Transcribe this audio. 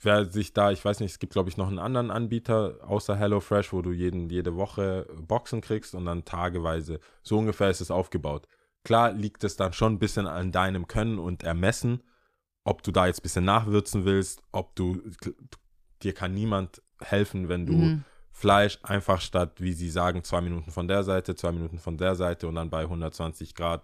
wäre sich da ich weiß nicht es gibt glaube ich noch einen anderen Anbieter außer HelloFresh wo du jeden jede Woche Boxen kriegst und dann tageweise so ungefähr ist es aufgebaut klar liegt es dann schon ein bisschen an deinem Können und Ermessen ob du da jetzt ein bisschen nachwürzen willst ob du k- dir kann niemand helfen wenn du mhm. Fleisch einfach statt, wie sie sagen, zwei Minuten von der Seite, zwei Minuten von der Seite und dann bei 120 Grad